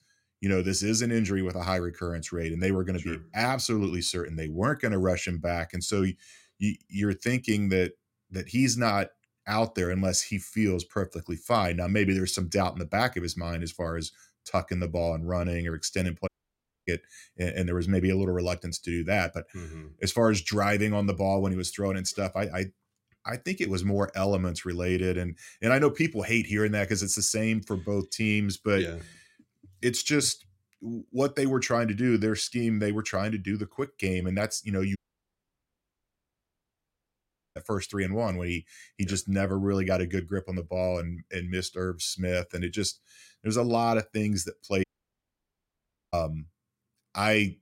you know, this is an injury with a high recurrence rate, and they were going to be true. absolutely certain they weren't going to rush him back. And so, you, you're thinking that that he's not out there unless he feels perfectly fine. Now maybe there's some doubt in the back of his mind as far as tucking the ball and running or extending plays pocket and, and there was maybe a little reluctance to do that. But mm-hmm. as far as driving on the ball when he was throwing and stuff, I, I I think it was more elements related. And and I know people hate hearing that because it's the same for both teams. But yeah. it's just what they were trying to do, their scheme, they were trying to do the quick game. And that's, you know, you that first three and one when he he yeah. just never really got a good grip on the ball and and missed Irv Smith. And it just there's a lot of things that played Um, I